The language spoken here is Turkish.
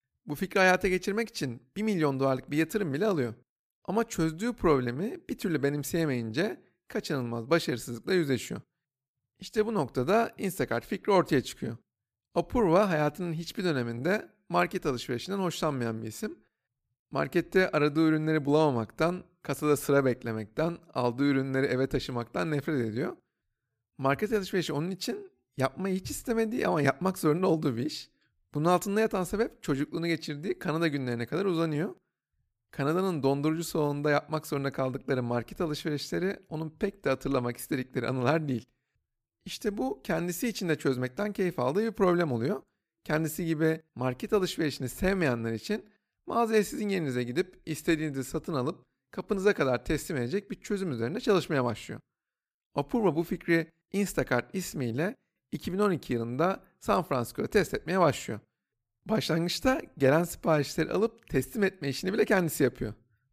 bu fikri hayata geçirmek için 1 milyon dolarlık bir yatırım bile alıyor. Ama çözdüğü problemi bir türlü benimseyemeyince kaçınılmaz başarısızlıkla yüzleşiyor. İşte bu noktada Instacart fikri ortaya çıkıyor. Apurva hayatının hiçbir döneminde market alışverişinden hoşlanmayan bir isim. Markette aradığı ürünleri bulamamaktan, kasada sıra beklemekten, aldığı ürünleri eve taşımaktan nefret ediyor. Market alışverişi onun için yapmayı hiç istemediği ama yapmak zorunda olduğu bir iş. Bunun altında yatan sebep çocukluğunu geçirdiği Kanada günlerine kadar uzanıyor. Kanada'nın dondurucu soğuğunda yapmak zorunda kaldıkları market alışverişleri onun pek de hatırlamak istedikleri anılar değil. İşte bu kendisi için de çözmekten keyif aldığı bir problem oluyor. Kendisi gibi market alışverişini sevmeyenler için mağazaya sizin yerinize gidip istediğinizi satın alıp kapınıza kadar teslim edecek bir çözüm üzerinde çalışmaya başlıyor. Apurva bu fikri Instacart ismiyle 2012 yılında San Francisco'da test etmeye başlıyor. Başlangıçta gelen siparişleri alıp teslim etme işini bile kendisi yapıyor.